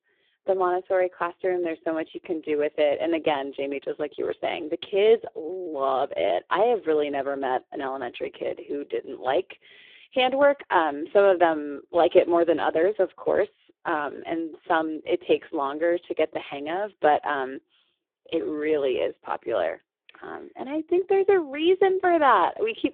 the Montessori classroom. There's so much you can do with it. And again, Jamie, just like you were saying, the kids love it. I have really never met an elementary kid who didn't like handwork. Um, some of them like it more than others, of course. Um, and some it takes longer to get the hang of, but um, it really is popular. Um, and I think there's a reason for that. We